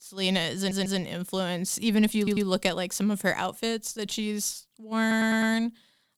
selena is an influence even if you look at like some of her outfits that she's worn